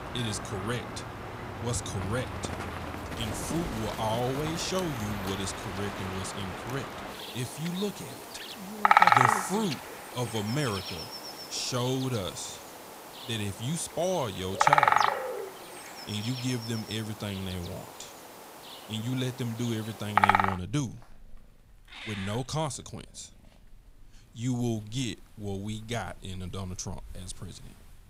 it is correct what's correct and fruit will always show you what is correct and what's incorrect. If you look at it, the fruit, fruit of America showed us that if you spoil your child and you give them everything they want and you let them do everything they want to do with no consequence, you will get what we got in Donald Trump as president.